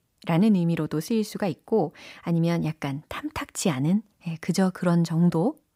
라는 의미로도 쓰일 수가 있고 아니면 약간 탐탁지 않은 그저 그런